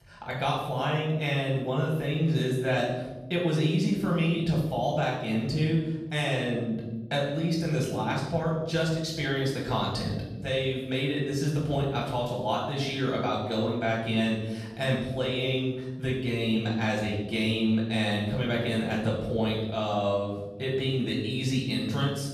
I got flying. And one of the things is that it was easy for me to fall back into and. At least in this last part, just experience the content. They've made it. This is the point I've talked a lot this year about going back in and playing the game as a game and coming back in at the point of it being the easy entrance.